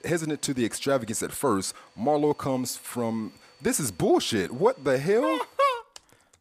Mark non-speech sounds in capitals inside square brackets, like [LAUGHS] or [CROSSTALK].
hesitant to the extravagance at first, Marlo comes from. This is bullshit. What the hell? [LAUGHS]